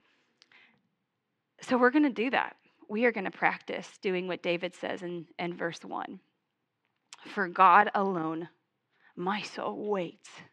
So we're going to do that. We are going to practice doing what David says in, in verse one. For God alone, my soul waits